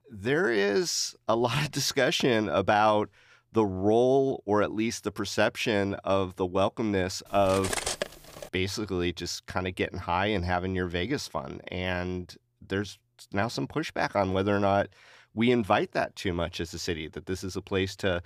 There is a lot of discussion about. The role, or at least the perception of the welcomeness, of basically just kind of getting high and having your Vegas fun. And there's now some pushback on whether or not we invite that too much as a city, that this is a place to